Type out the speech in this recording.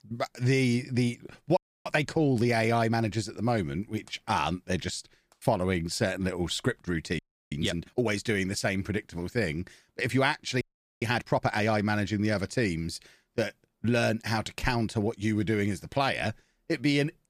the the what they call the AI managers at the moment, which aren't, they're just following certain little script routines yep. and always doing the same predictable thing but if you actually had proper ai managing the other teams that learned how to counter what you were doing as the player it'd be an